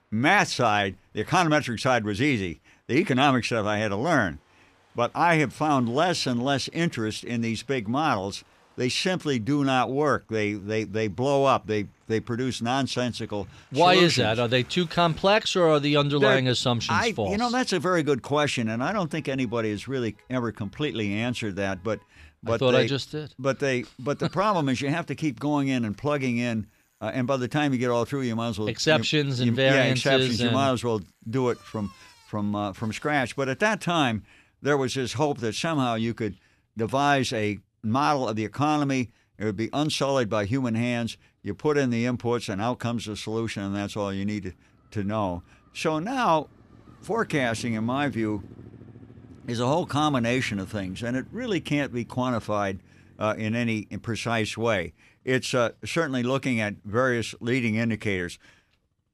math side, the econometric side was easy. The economic stuff I had to learn. But I have found less and less interest in these big models. They simply do not work. They, they they blow up. They they produce nonsensical. Why solutions. is that? Are they too complex, or are the underlying They're, assumptions I, false? You know, that's a very good question, and I don't think anybody has really ever completely answered that. But but I thought they I just did. but they but the problem is you have to keep going in and plugging in, uh, and by the time you get all through, you might as well exceptions you, you, and variances. You, yeah, you might as well do it from from, uh, from scratch. But at that time, there was this hope that somehow you could devise a model of the economy, it would be unsullied by human hands. You put in the inputs and out comes the solution, and that's all you need to, to know. So now, forecasting, in my view, is a whole combination of things, and it really can't be quantified uh, in any in precise way. It's uh, certainly looking at various leading indicators.